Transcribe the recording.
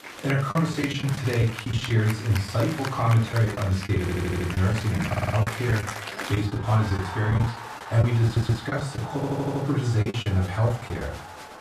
In our conversation today, Keith shares insightful commentary on the state of nursing and healthcare based upon his experience. And we discuss the corporatization of healthcare,